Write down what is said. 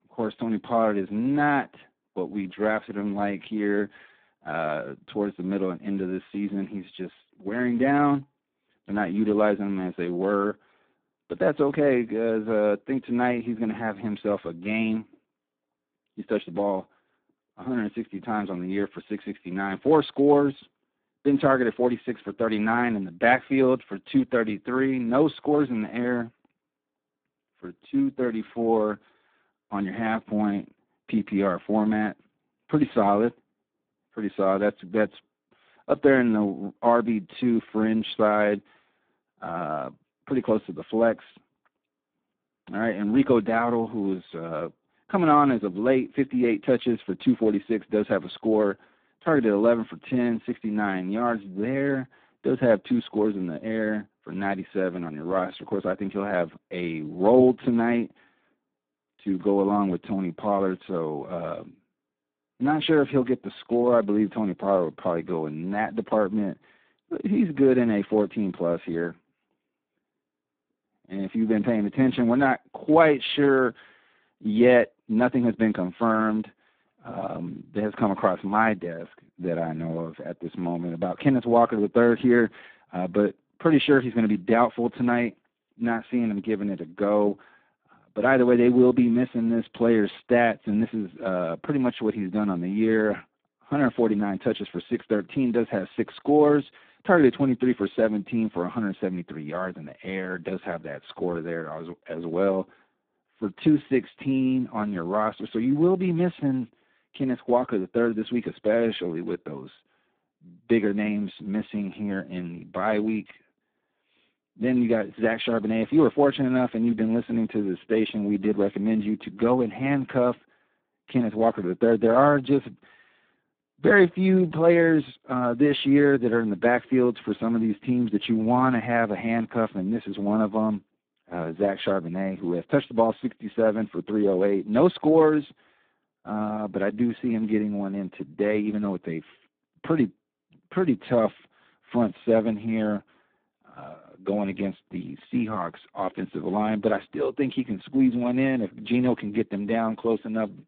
Of course, Tony Pollard is not. What we drafted him like here uh, towards the middle and end of this season. He's just wearing down. They're not utilizing him as they were. But that's okay because uh, I think tonight he's going to have himself a game. He's touched the ball 160 times on the year for 669. Four scores. Been targeted 46 for 39 in the backfield for 233. No scores in the air for 234 on your half point. PPR format. Pretty solid. Pretty solid. That's that's up there in the RB2 fringe side. Uh Pretty close to the flex. All right. Enrico Dowdle, who is uh, coming on as of late, 58 touches for 246. Does have a score. Targeted 11 for 10, 69 yards there. Does have two scores in the air for 97 on your roster. Of course, I think he'll have a roll tonight. To go along with Tony Pollard, so um, not sure if he'll get the score. I believe Tony Pollard would probably go in that department, but he's good in a fourteen plus here. And if you've been paying attention, we're not quite sure yet. Nothing has been confirmed um, that has come across my desk that I know of at this moment about Kenneth Walker the third here, but pretty sure he's going to be doubtful tonight. Not seeing him giving it a go. But either way, they will be missing this player's stats, and this is uh, pretty much what he's done on the year: 149 touches for 613. Does have six scores, targeted 23 for 17 for 173 yards in the air. Does have that score there as, as well for 216 on your roster. So you will be missing Kenneth Walker the third this week, especially with those bigger names missing here in the bye week. Then you got Zach Charbonnet. If you were fortunate enough and you've been listening to the station, we did recommend you to go and handcuff Kenneth Walker III. There are just very few players uh, this year that are in the backfields for some of these teams that you want to have a handcuff, and this is one of them, uh, Zach Charbonnet, who has touched the ball sixty-seven for three hundred eight. No scores, uh, but I do see him getting one in today, even though it's a pretty, pretty tough front seven here. Going against the Seahawks offensive line, but I still think he can squeeze one in if Gino can get them down close enough